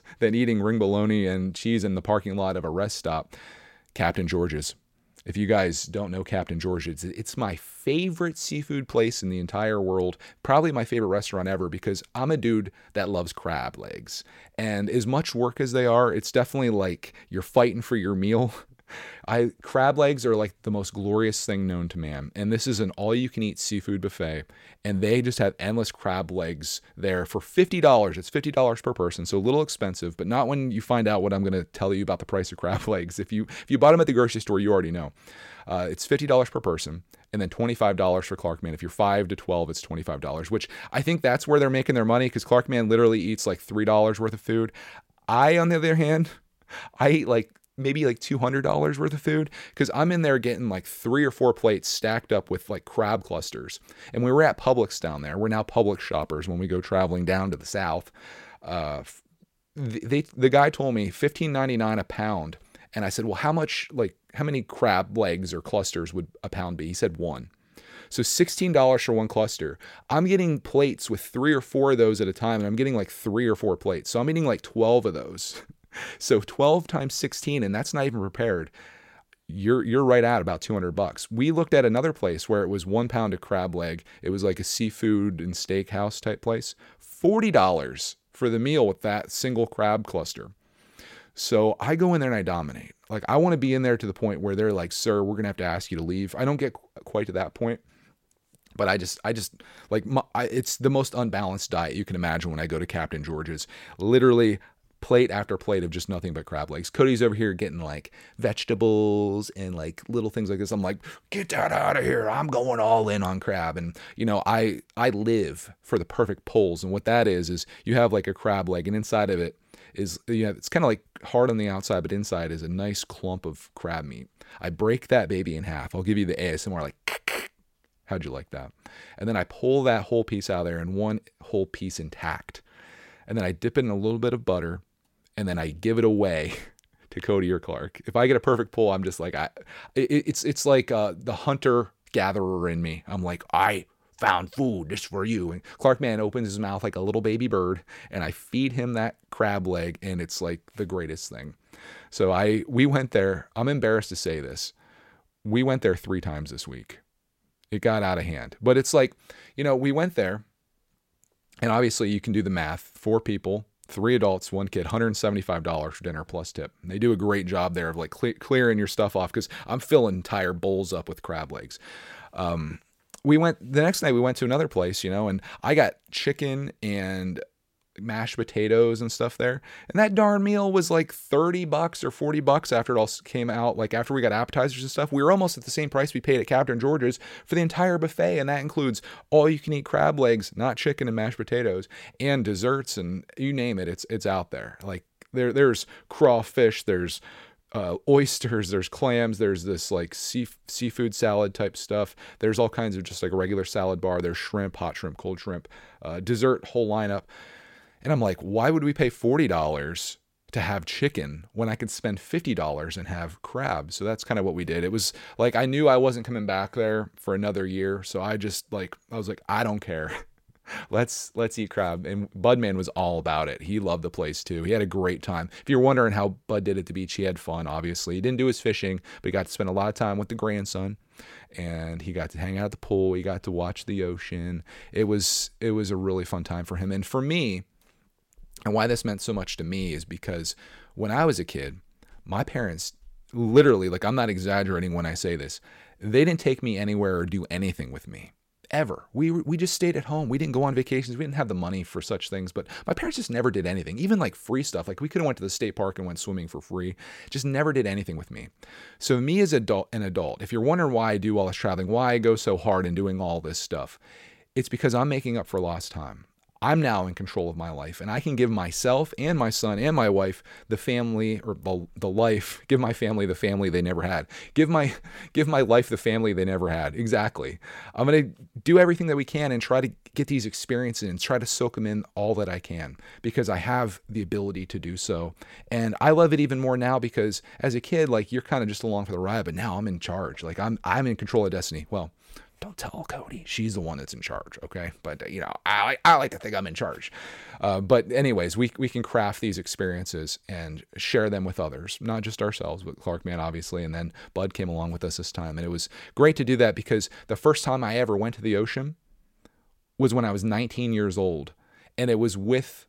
than eating ring bologna and cheese in the parking lot of a rest stop, Captain George's. If you guys don't know Captain George, it's, it's my favorite seafood place in the entire world. Probably my favorite restaurant ever because I'm a dude that loves crab legs. And as much work as they are, it's definitely like you're fighting for your meal. I crab legs are like the most glorious thing known to man, and this is an all-you-can-eat seafood buffet, and they just have endless crab legs there for fifty dollars. It's fifty dollars per person, so a little expensive, but not when you find out what I'm going to tell you about the price of crab legs. If you if you bought them at the grocery store, you already know. Uh, it's fifty dollars per person, and then twenty five dollars for Clarkman. If you're five to twelve, it's twenty five dollars, which I think that's where they're making their money because Clarkman literally eats like three dollars worth of food. I, on the other hand, I eat like. Maybe like $200 worth of food because I'm in there getting like three or four plates stacked up with like crab clusters. And we were at Publix down there. We're now public shoppers when we go traveling down to the South. Uh, they, the guy told me $15.99 a pound. And I said, Well, how much, like, how many crab legs or clusters would a pound be? He said, One. So $16 for one cluster. I'm getting plates with three or four of those at a time. And I'm getting like three or four plates. So I'm eating like 12 of those. So twelve times sixteen, and that's not even prepared. You're you're right at about two hundred bucks. We looked at another place where it was one pound of crab leg. It was like a seafood and steakhouse type place. Forty dollars for the meal with that single crab cluster. So I go in there and I dominate. Like I want to be in there to the point where they're like, "Sir, we're gonna have to ask you to leave." I don't get quite to that point, but I just I just like it's the most unbalanced diet you can imagine when I go to Captain George's. Literally. Plate after plate of just nothing but crab legs. Cody's over here getting like vegetables and like little things like this. I'm like, get that out of here! I'm going all in on crab, and you know, I I live for the perfect pulls. And what that is is you have like a crab leg, and inside of it is you have. It's kind of like hard on the outside, but inside is a nice clump of crab meat. I break that baby in half. I'll give you the ASMR like, Kh-h-h-h. how'd you like that? And then I pull that whole piece out of there, and one whole piece intact. And then I dip it in a little bit of butter. And then I give it away to Cody or Clark. If I get a perfect pull, I'm just like I. It, it's it's like uh, the hunter gatherer in me. I'm like I found food just for you. And Clark, man, opens his mouth like a little baby bird, and I feed him that crab leg, and it's like the greatest thing. So I we went there. I'm embarrassed to say this. We went there three times this week. It got out of hand, but it's like you know we went there, and obviously you can do the math. Four people. Three adults, one kid, $175 for dinner plus tip. And they do a great job there of like cl- clearing your stuff off because I'm filling entire bowls up with crab legs. Um, we went the next night, we went to another place, you know, and I got chicken and. Like mashed potatoes and stuff there. And that darn meal was like 30 bucks or 40 bucks after it all came out like after we got appetizers and stuff. We were almost at the same price we paid at Captain George's for the entire buffet and that includes all you can eat crab legs, not chicken and mashed potatoes and desserts and you name it. It's it's out there. Like there there's crawfish, there's uh oysters, there's clams, there's this like sea, seafood salad type stuff. There's all kinds of just like a regular salad bar. There's shrimp, hot shrimp, cold shrimp, uh dessert whole lineup. And I'm like, why would we pay $40 to have chicken when I could spend $50 and have crab? So that's kind of what we did. It was like I knew I wasn't coming back there for another year, so I just like I was like, I don't care. let's let's eat crab. And Budman was all about it. He loved the place too. He had a great time. If you're wondering how Bud did it at the beach, he had fun obviously. He didn't do his fishing, but he got to spend a lot of time with the grandson and he got to hang out at the pool, he got to watch the ocean. It was it was a really fun time for him. And for me, and why this meant so much to me is because when i was a kid my parents literally like i'm not exaggerating when i say this they didn't take me anywhere or do anything with me ever we, we just stayed at home we didn't go on vacations we didn't have the money for such things but my parents just never did anything even like free stuff like we could have went to the state park and went swimming for free just never did anything with me so me as adult, an adult if you're wondering why i do all this traveling why i go so hard and doing all this stuff it's because i'm making up for lost time i'm now in control of my life and i can give myself and my son and my wife the family or the life give my family the family they never had give my give my life the family they never had exactly i'm going to do everything that we can and try to get these experiences and try to soak them in all that i can because i have the ability to do so and i love it even more now because as a kid like you're kind of just along for the ride but now i'm in charge like i'm, I'm in control of destiny well don't tell Cody. She's the one that's in charge, okay? But you know, I, I like to think I'm in charge. Uh, but anyways, we we can craft these experiences and share them with others, not just ourselves. With Clark, man, obviously, and then Bud came along with us this time, and it was great to do that because the first time I ever went to the ocean was when I was 19 years old, and it was with